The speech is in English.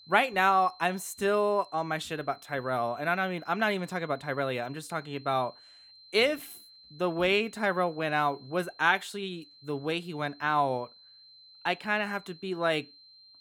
Right now, I'm still on my shit about Tyrell, and I mean, I'm not even talking about Tyrell yet. I'm just talking about if the way Tyrell went out was actually the way he went out. I kind of have to be like,